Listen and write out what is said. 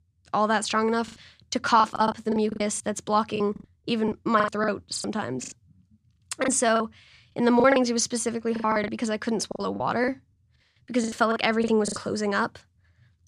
all that strong enough to cough up the mucus that's blocking even my throat sometimes and so in the mornings it was specifically hard because i couldn't swallow water because it felt like everything was closing up